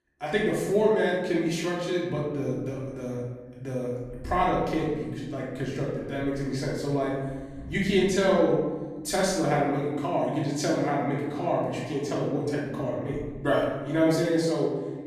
i think the format can be structured but the the the, the product can't be like constructed that makes any sense so like you can't tell Tesla, how to make a car? You could just tell them how to make a car, but you can't tell them what type of car to make. Right? You know what I'm saying? So,